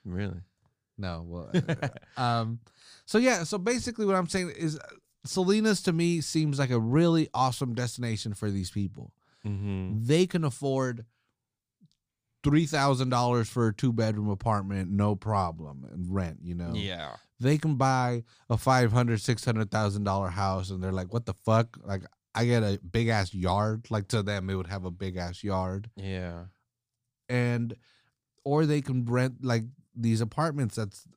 really. No, well, um, so yeah, so basically, what I'm saying is, uh, Salinas to me seems like a really awesome destination for these people, mm-hmm. they can afford. Three thousand dollars for a two bedroom apartment, no problem, and rent, you know. Yeah. They can buy a five hundred, six hundred thousand dollar house and they're like, what the fuck? Like I get a big ass yard. Like to them it would have a big ass yard. Yeah. And or they can rent like these apartments that's